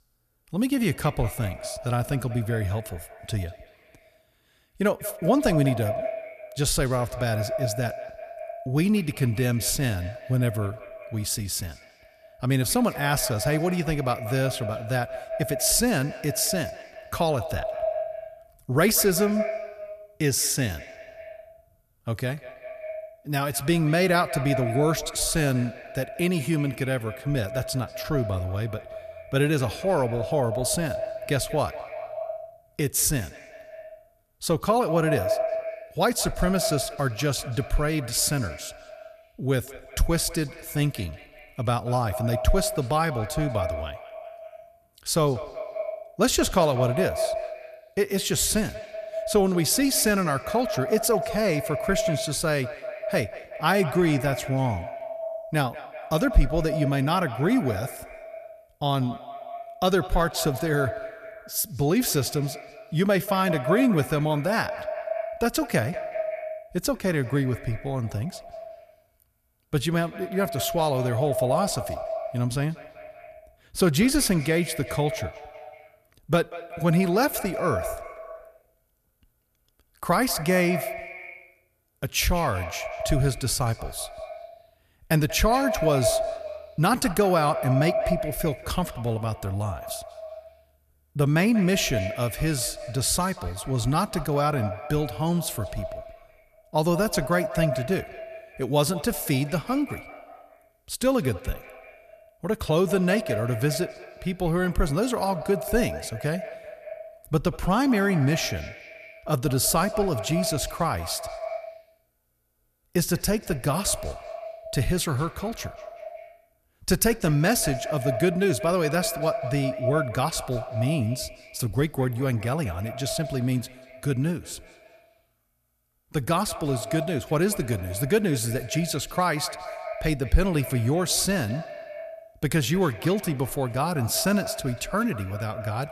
Let me give you a couple of things that I think will be very helpful to you. You know, one thing we need to just say right off the bat is, is that we need to condemn sin whenever we see sin. I mean, if someone asks us, hey, what do you think about this or about that? If it's sin, it's sin. Call it that. Racism is sin. Okay? Now, it's being made out to be the worst sin that any human could ever commit. That's not true, by the way, but, but it is a horrible, horrible sin. Guess what? It's sin. So call it what it is. White supremacists are just depraved sinners with twisted thinking about life. And they twist the Bible, too, by the way. So let's just call it what it is. It's just sin. So when we see sin in our culture, it's okay for Christians to say, Hey, I agree that's wrong. Now, other people that you may not agree with on other parts of their belief systems, you may find agreeing with them on that. That's okay. It's okay to agree with people on things, but you may have, you have to swallow their whole philosophy. You know what I'm saying? So Jesus engaged the culture, but when he left the earth, Christ gave a charge to his disciples. And the charge was not to go out and make people feel comfortable about their lives. The main mission of his disciples was not to go out and build homes for people. Although that's a great thing to do. It wasn't to feed the hungry. Still a good thing. Or to clothe the naked or to visit people who are in prison. Those are all good things, okay? But the primary mission of the disciple of Jesus Christ is to take the gospel to his or her culture. To take the message of the good news. By the way, that's what the word gospel means. It's the Greek word euangelion. It just simply means good news. The gospel is good news. What is the good news? The good news is that Jesus Christ paid the penalty for your sin because you were guilty before God and sentenced to eternity without God.